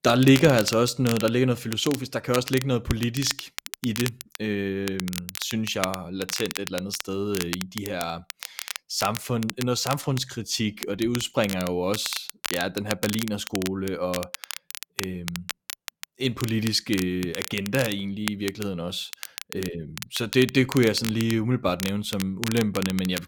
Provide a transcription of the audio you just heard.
der ligger altså også noget, der ligger noget filosofisk, der kan også ligge noget politisk i det, øh, synes jeg, latent et eller andet sted i de her samfund, samfundskritik, og det udspringer jo også ja, den her Berlinerskole, og øh, en politisk agenda egentlig i virkeligheden også. Så det, det kunne jeg sådan lige umiddelbart nævne som ulemperne, men jeg